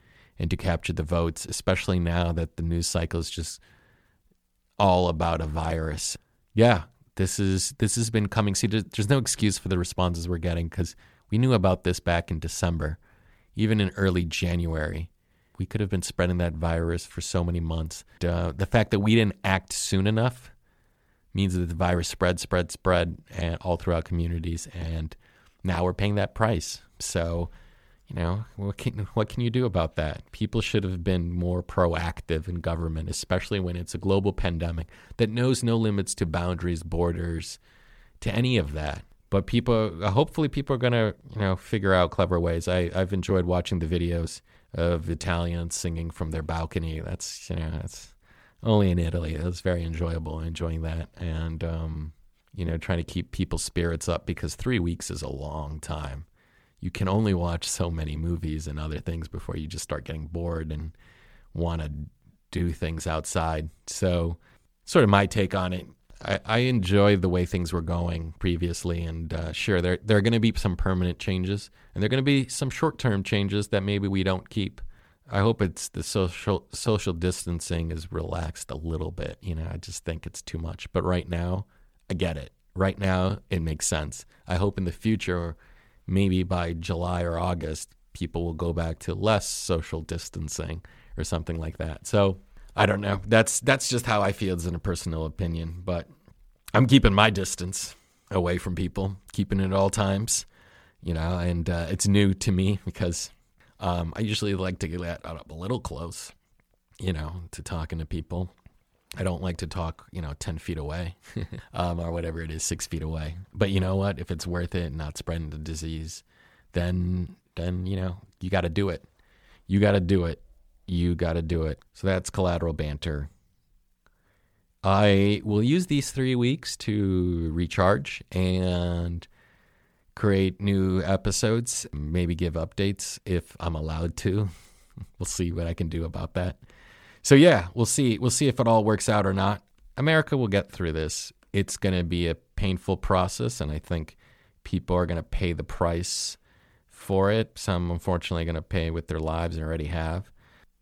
and to capture the votes, especially now that the news cycle is just all about a virus. Yeah, this is this has been coming. See, there's no excuse for the responses we're getting because we knew about this back in December. Even in early January, we could have been spreading that virus for so many months. Uh, the fact that we didn't act soon enough means that the virus spread, spread, spread all throughout communities. And now we're paying that price. So, you know, what can, what can you do about that? People should have been more proactive in government, especially when it's a global pandemic that knows no limits to boundaries, borders, to any of that. But people, hopefully, people are gonna, you know, figure out clever ways. I have enjoyed watching the videos of Italians singing from their balcony. That's you know, that's only in Italy. It was very enjoyable enjoying that, and um, you know, trying to keep people's spirits up because three weeks is a long time. You can only watch so many movies and other things before you just start getting bored and want to do things outside. So, sort of my take on it. I enjoy the way things were going previously, and uh, sure, there there are going to be some permanent changes, and there are going to be some short term changes that maybe we don't keep. I hope it's the social social distancing is relaxed a little bit. You know, I just think it's too much. But right now, I get it. Right now, it makes sense. I hope in the future, maybe by July or August, people will go back to less social distancing or something like that. So i don't know that's that's just how i feel as in a personal opinion but i'm keeping my distance away from people keeping it at all times you know and uh, it's new to me because um, i usually like to get up a little close you know to talking to people i don't like to talk you know ten feet away um, or whatever it is six feet away but you know what if it's worth it and not spreading the disease then then you know you got to do it you got to do it you got to do it. So that's collateral banter. I will use these three weeks to recharge and create new episodes, maybe give updates if I'm allowed to. We'll see what I can do about that. So, yeah, we'll see. We'll see if it all works out or not. America will get through this. It's going to be a painful process. And I think people are going to pay the price for it. Some, unfortunately, are going to pay with their lives and already have